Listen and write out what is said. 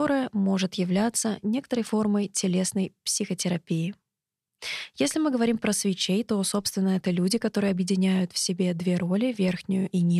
может являться некоторой формой телесной психотерапии. Если мы говорим про свечей, то, собственно, это люди, которые объединяют в себе две роли, верхнюю и